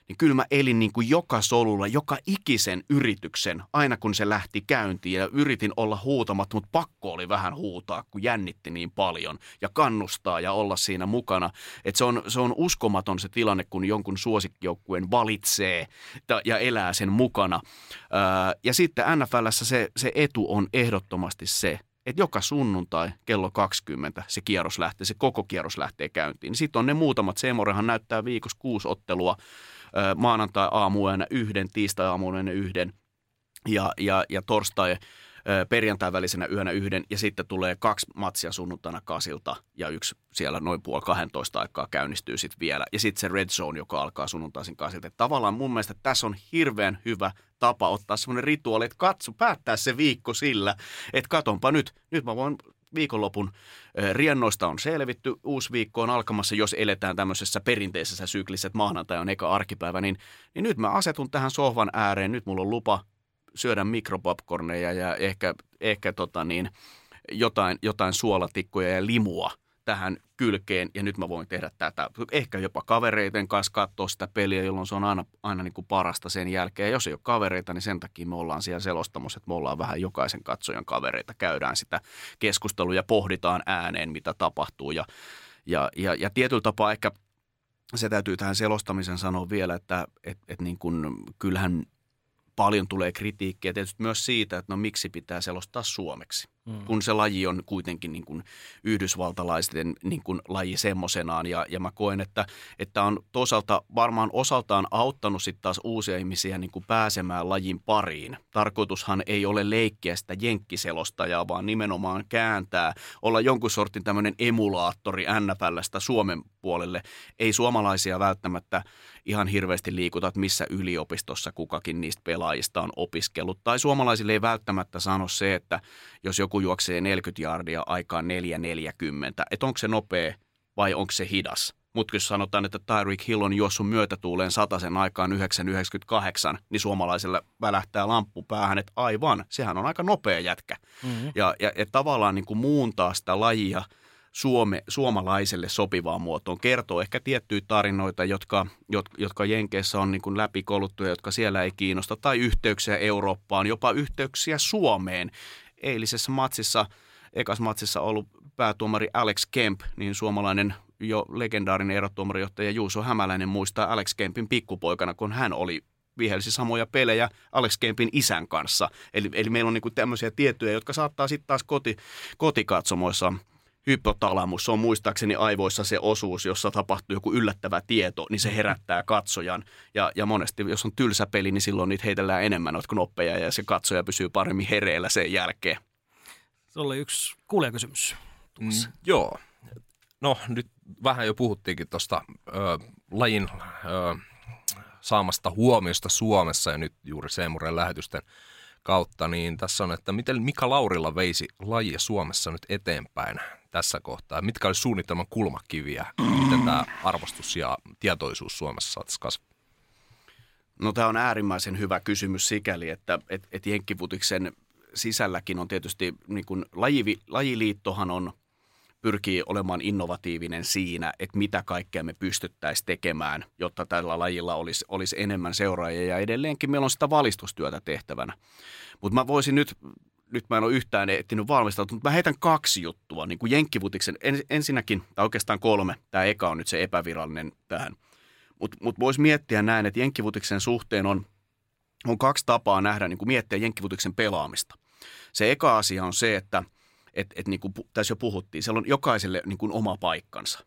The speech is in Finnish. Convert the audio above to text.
ja kyllä mä elin niin kuin joka solulla, joka ikisen yrityksen, aina kun se lähti käyntiin ja yritin olla huutamat, mutta pakko oli vähän huutaa, kun jännitti niin paljon ja kannustaa ja olla siinä mukana. Et se, on, se on uskomaton se tilanne, kun jonkun suosikkijoukkueen valitsee ja elää sen mukana. Ja sitten NFLssä se, se etu on ehdottomasti se, että joka sunnuntai kello 20 se kierros lähtee, se koko kierros lähtee käyntiin. Sitten on ne muutamat, Seemorehan näyttää ottelua maanantai aamu yhden, tiistai yhden ja, ja, ja torstai perjantai välisenä yönä yhden ja sitten tulee kaksi matsia sunnuntaina kasilta ja yksi siellä noin puoli 12 aikaa käynnistyy sitten vielä. Ja sitten se red zone, joka alkaa sunnuntaisin kasilta. Et tavallaan mun mielestä tässä on hirveän hyvä tapa ottaa semmoinen rituaali, että katso, päättää se viikko sillä, että katonpa nyt, nyt mä voin viikonlopun riennoista on selvitty. Uusi viikko on alkamassa, jos eletään tämmöisessä perinteisessä syklissä, että maanantai on eka arkipäivä, niin, niin nyt mä asetun tähän sohvan ääreen. Nyt mulla on lupa syödä mikrobapkorneja ja ehkä, ehkä tota niin, jotain, jotain suolatikkoja ja limua. Tähän kylkeen, ja nyt mä voin tehdä tätä, ehkä jopa kavereiden kanssa katsoa sitä peliä, jolloin se on aina, aina niin kuin parasta sen jälkeen. Ja jos ei ole kavereita, niin sen takia me ollaan siellä selostamassa, että me ollaan vähän jokaisen katsojan kavereita. Käydään sitä keskustelua ja pohditaan ääneen, mitä tapahtuu. Ja, ja, ja, ja tietyllä tapaa ehkä se täytyy tähän selostamisen sanoa vielä, että et, et niin kuin, kyllähän paljon tulee kritiikkiä tietysti myös siitä, että no miksi pitää selostaa suomeksi. Hmm. Kun se laji on kuitenkin niin yhdysvaltalaisten niin laji semmosenaan. Ja, ja mä koen, että, että on toisaalta varmaan osaltaan auttanut sitten taas uusia ihmisiä niin kuin pääsemään lajin pariin. Tarkoitushan ei ole leikkiä sitä jenkkiselostajaa, vaan nimenomaan kääntää, olla jonkun sortin tämmöinen emulaattori NFLstä Suomen puolelle. Ei suomalaisia välttämättä ihan hirveästi liikuta, että missä yliopistossa kukakin niistä pelaajista on opiskellut. Tai suomalaisille ei välttämättä sano se, että jos joku juoksee 40 yardia aikaan 4.40. Että onko se nopea vai onko se hidas? Mutta sanotaan, että Tyreek Hill on juossut myötätuuleen sen aikaan 9.98, niin suomalaiselle välähtää lamppu päähän, että aivan, sehän on aika nopea jätkä. Mm-hmm. Ja, ja et tavallaan niin kuin muuntaa sitä lajia suome, suomalaiselle sopivaan muotoon. Kertoo ehkä tiettyjä tarinoita, jotka, jotka, Jenkeissä on niin kuin läpikouluttuja, jotka siellä ei kiinnosta, tai yhteyksiä Eurooppaan, jopa yhteyksiä Suomeen eilisessä matsissa, ekas matsissa ollut päätuomari Alex Kemp, niin suomalainen jo legendaarinen erotuomarijohtaja Juuso Hämäläinen muistaa Alex Kempin pikkupoikana, kun hän oli vihelsi samoja pelejä Alex Kempin isän kanssa. Eli, eli meillä on niinku tämmöisiä tiettyjä, jotka saattaa sitten taas koti, kotikatsomoissa Hypotalamus se on muistaakseni aivoissa se osuus, jossa tapahtuu joku yllättävä tieto, niin se herättää katsojan. Ja, ja monesti, jos on tylsä peli, niin silloin niitä heitellään enemmän, noita knoppeja, ja se katsoja pysyy paremmin hereillä sen jälkeen. Se oli yksi kuulekysymys. Mm, joo. No, nyt vähän jo puhuttiinkin tuosta lajin ö, saamasta huomiosta Suomessa, ja nyt juuri Seemuren lähetysten kautta. Niin tässä on, että miten Mika Laurilla veisi laje Suomessa nyt eteenpäin? Tässä kohtaa. Mitkä olisi suunnitelman kulmakiviä, että miten tämä arvostus ja tietoisuus Suomessa saataisiin No tämä on äärimmäisen hyvä kysymys sikäli, että et, et Jenkkivutiksen sisälläkin on tietysti, niin kuin lajiliittohan on, pyrkii olemaan innovatiivinen siinä, että mitä kaikkea me pystyttäisiin tekemään, jotta tällä lajilla olisi olis enemmän seuraajia ja edelleenkin meillä on sitä valistustyötä tehtävänä. Mutta mä voisin nyt... Nyt mä en ole yhtään ehtinyt valmistautua, mutta mä heitän kaksi juttua, niin kuin jenkkivutiksen en, ensinnäkin, tai oikeastaan kolme. Tämä eka on nyt se epävirallinen tähän. Mutta mut vois miettiä näin, että jenkkivutiksen suhteen on, on kaksi tapaa nähdä, niin kuin miettiä jenkkivutiksen pelaamista. Se eka asia on se, että et, et, niin kuin tässä jo puhuttiin, siellä on jokaiselle niin kuin oma paikkansa.